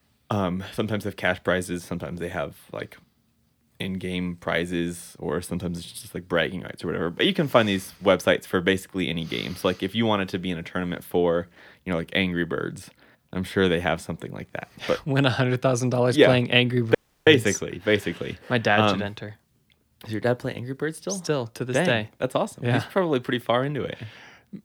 um, sometimes have cash prizes. Sometimes they have like in-game prizes, or sometimes it's just like bragging rights or whatever. But you can find these websites for basically any games. Like if you wanted to be in a tournament for, you know, like Angry Birds, I'm sure they have something like that. But Win hundred thousand yeah, dollars playing Angry Birds. Basically, basically. My dad should um, enter. Does your dad play Angry Birds still? Still to this Dang, day. That's awesome. Yeah. He's probably pretty far into it.